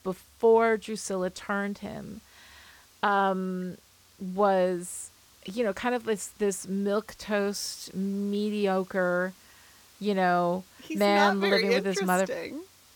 before Drusilla turned him um, was, you know, kind of this this milk toast, mediocre, you know, He's man living interesting. with his mother.